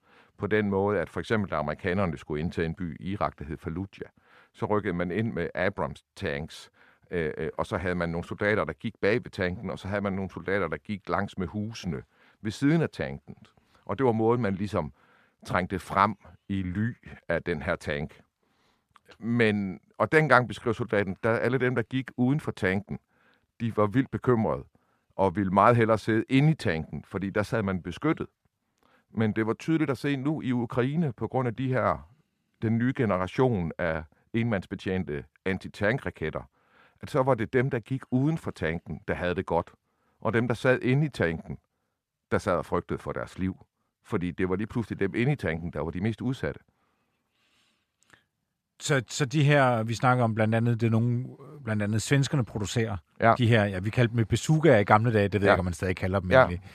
På den måde, at for eksempel, da amerikanerne skulle indtage en by i Irak, der hed Faludja, så rykkede man ind med Abrams-tanks. Og så havde man nogle soldater, der gik bag ved tanken, og så havde man nogle soldater, der gik langs med husene ved siden af tanken. Og det var måden, man ligesom trængte frem i ly af den her tank. Men, og dengang beskrev soldaten, at alle dem, der gik uden for tanken, de var vildt bekymrede og ville meget hellere sidde ind i tanken, fordi der sad man beskyttet. Men det var tydeligt at se at nu i Ukraine på grund af de her, den nye generation af enmandsbetjente antitankraketter, at så var det dem, der gik uden for tanken, der havde det godt, og dem, der sad inde i tanken, der sad og frygtede for deres liv. Fordi det var lige pludselig dem inde i tanken, der var de mest udsatte. Så, så de her, vi snakker om blandt andet, det er nogle, blandt andet svenskerne producerer, ja. de her, ja, vi kaldte dem besugere i gamle dage, det ikke, ja. man stadig kalder dem ja. øh,